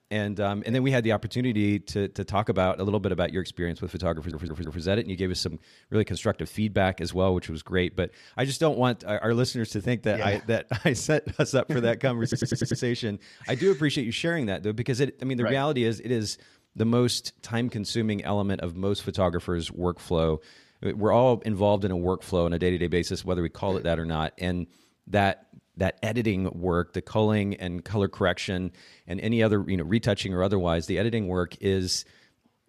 And, um, and then we had the opportunity to to talk about a little bit about your experience with photographers at it, and you gave us some really constructive feedback as well, which was great, but I just don 't want our listeners to think that yeah. i that I set us up for that conversation. I do appreciate you sharing that though because it I mean the right. reality is it is the most time consuming element of most photographers workflow we 're all involved in a workflow on a day to day basis, whether we call it that or not and that that editing work, the culling and color correction, and any other, you know, retouching or otherwise, the editing work is